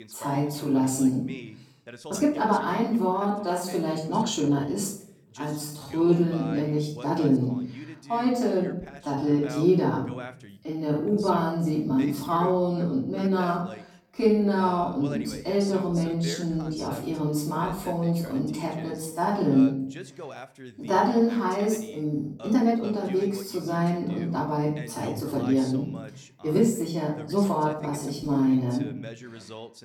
Zeit zu lassen. Es gibt aber ein Wort, das vielleicht noch schöner ist als Trödeln, nämlich Daddeln. Heute daddelt jeder. In der U-Bahn sieht man Frauen und Männer, Kinder und ältere Menschen, die auf ihren Smartphones und Tablets daddeln. Daddeln heißt, im Internet unterwegs zu sein und dabei Zeit zu verlieren. Ihr wisst sicher sofort, was ich meine.